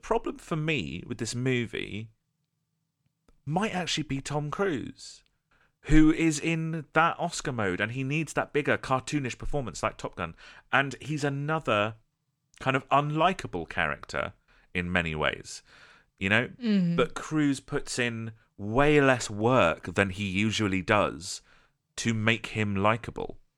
problem for me with this movie might actually be Tom Cruise who is in that Oscar mode and he needs that bigger cartoonish performance like Top Gun and he's another kind of unlikable character in many ways you know? Mm-hmm. But Cruz puts in way less work than he usually does to make him likable.